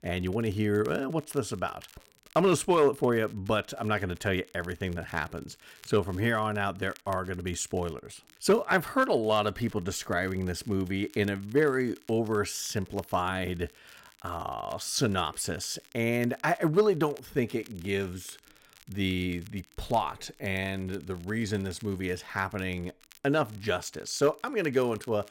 and you want to hear eh, what's this about i'm gonna spoil it for you but i'm not gonna tell you everything that happens so from here on out there are gonna be spoilers so i've heard a lot of people describing this movie in a very oversimplified uh synopsis and i really don't think it gives the the plot and the reason this movie is happening enough justice so i'm gonna go into a,